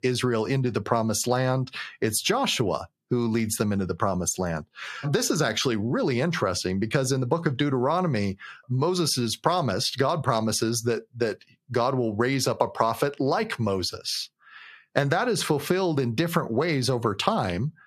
Israel into the promised land. It's Joshua who leads them into the promised land. This is actually really interesting because in the book of Deuteronomy Moses is promised God promises that that God will raise up a prophet like Moses. And that is fulfilled in different ways over time.